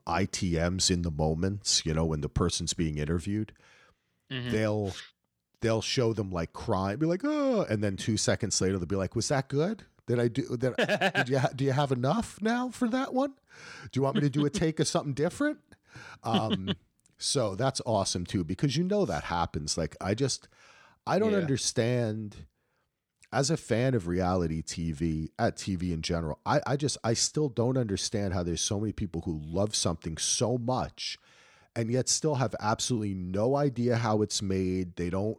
ITMs in the moments, you know, when the person's being interviewed, mm-hmm. they'll they'll show them like crime, be like, oh, and then two seconds later they'll be like, was that good? Did I do? Did, did you do you have enough now for that one? Do you want me to do a take of something different? Um, So that's awesome too, because you know that happens. Like I just I don't yeah. understand. As a fan of reality TV at TV in general, I, I just I still don't understand how there's so many people who love something so much and yet still have absolutely no idea how it's made. They don't